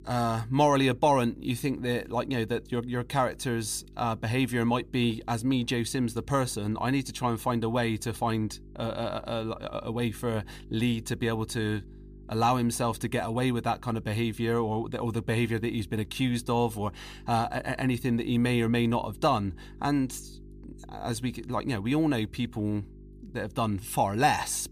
morally abhorrent you think that, like, you know, that your your character's uh, behaviour might be, as me, Joe Sims, the person, I need to try and find a way to find a, a, a, a way for Lee to be able to allow himself to get away with that kind of behaviour or the, or the behaviour that he's been accused of or uh, a, anything that he may or may not have done. And as we, like, you know, we all know people that have done far less,